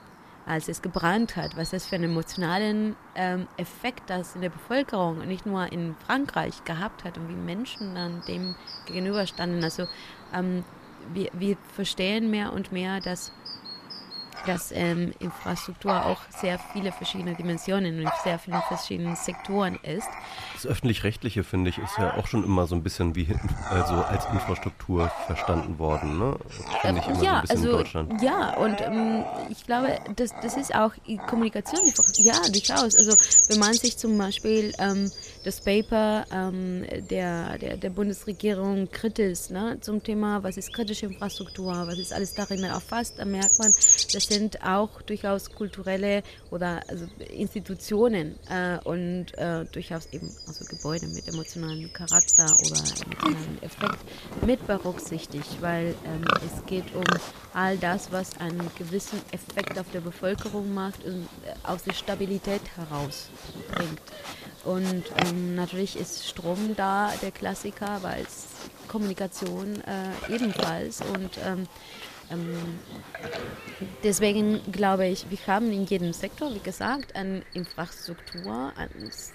Als es gebrannt hat, was das für einen emotionalen ähm, Effekt das in der Bevölkerung und nicht nur in Frankreich gehabt hat und wie Menschen dann dem gegenüberstanden. Also ähm, wir, wir verstehen mehr und mehr, dass dass ähm, Infrastruktur auch sehr viele verschiedene Dimensionen und in sehr vielen verschiedenen Sektoren ist. Das öffentlich-rechtliche, finde ich, ist ja auch schon immer so ein bisschen wie also als Infrastruktur verstanden worden, ne? Finde ich immer ja, so ein bisschen also, in Deutschland. Ja, und um, ich glaube, das, das ist auch Kommunikation. Ja, durchaus. Also wenn man sich zum Beispiel ähm, das Paper ähm, der, der, der Bundesregierung kritisch ne, zum Thema, was ist kritische Infrastruktur, was ist alles darin erfasst, dann merkt man, dass sind auch durchaus kulturelle oder also Institutionen äh, und äh, durchaus eben also Gebäude mit emotionalem Charakter oder emotionalen Effekt mit berücksichtigt, weil ähm, es geht um all das, was einen gewissen Effekt auf der Bevölkerung macht und äh, aus der Stabilität herausbringt. Und ähm, natürlich ist Strom da der Klassiker, weil es Kommunikation äh, ebenfalls und. Ähm, ähm, Deswegen glaube ich, wir haben in jedem Sektor, wie gesagt, eine Infrastruktur, eine,